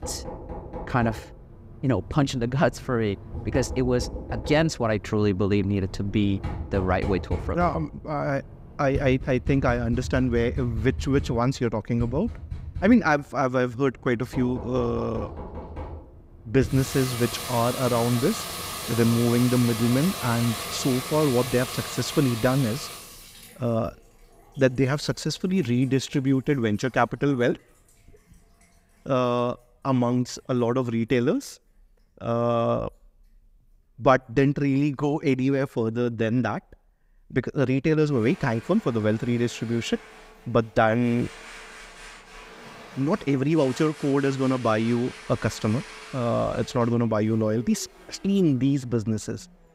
kind of, you know, punch in the guts for me because it was against what I truly believe needed to be the right way to approach um, I, I, I think I understand where which which ones you're talking about I mean I've, I've, I've heard quite a few uh, businesses which are around this removing the middlemen and so far what they have successfully done is uh, that they have successfully redistributed venture capital wealth uh, amongst a lot of retailers uh, but didn't really go anywhere further than that because the retailers were very thankful for the wealth redistribution, but then not every voucher code is going to buy you a customer. Uh, it's not going to buy you loyalty, especially in these businesses.